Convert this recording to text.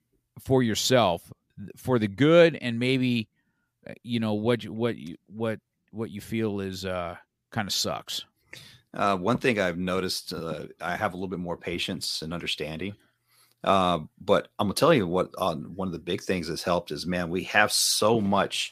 for yourself for the good and maybe you know what you, what you, what what you feel is uh, kind of sucks uh, one thing I've noticed, uh, I have a little bit more patience and understanding. Uh, but I'm gonna tell you what uh, one of the big things that's helped is, man, we have so much